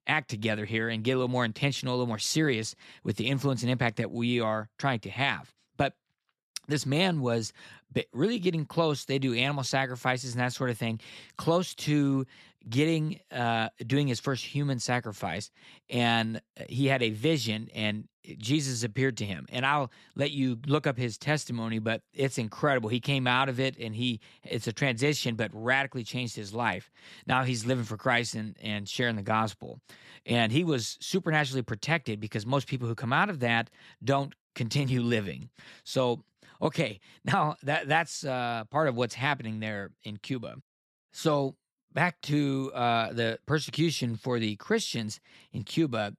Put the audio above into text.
act together here and get a little more intentional a little more serious with the influence and impact that we are trying to have but this man was really getting close they do animal sacrifices and that sort of thing close to getting uh doing his first human sacrifice and he had a vision and Jesus appeared to him, and I'll let you look up his testimony. But it's incredible. He came out of it, and he—it's a transition, but radically changed his life. Now he's living for Christ and, and sharing the gospel. And he was supernaturally protected because most people who come out of that don't continue living. So, okay, now that—that's uh, part of what's happening there in Cuba. So, back to uh, the persecution for the Christians in Cuba.